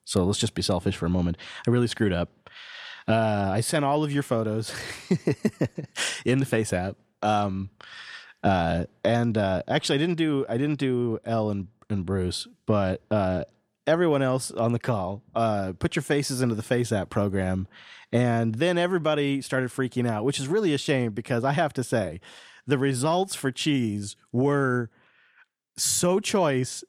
So let's just be selfish for a moment. I really screwed up. Uh, I sent all of your photos in the Face app. Um, uh, and, uh, actually I didn't do, I didn't do Ellen and, and Bruce, but, uh, everyone else on the call, uh, put your faces into the face app program. And then everybody started freaking out, which is really a shame because I have to say the results for cheese were so choice